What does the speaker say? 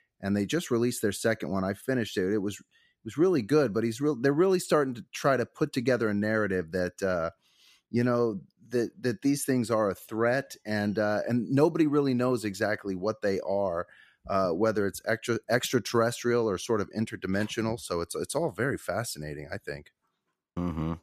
And they just released their second one. I finished it. It was it was really good. But he's real. They're really starting to try to put together a narrative that, uh, you know, that that these things are a threat, and uh, and nobody really knows exactly what they are, uh, whether it's extra extraterrestrial or sort of interdimensional. So it's it's all very fascinating. I think. Hmm.